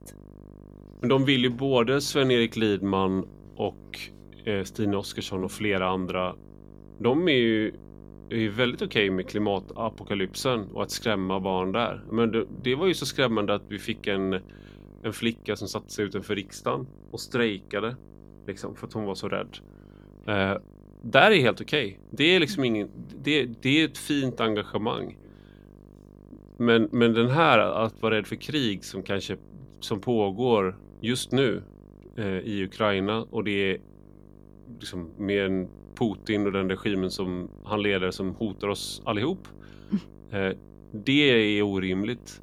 Men de vill ju både Sven-Erik Lidman och eh, Stina Oskarsson och flera andra. De är ju, är ju väldigt okej okay med klimatapokalypsen och att skrämma barn där. Men det, det var ju så skrämmande att vi fick en, en flicka som satt sig utanför riksdagen och strejkade liksom, för att hon var så rädd. Eh, där är helt okej. Okay. Det, liksom det, det är ett fint engagemang. Men, men den här, att vara rädd för krig som, kanske, som pågår just nu eh, i Ukraina och det är liksom, med Putin och den regimen som han leder som hotar oss allihop. Eh, det är orimligt.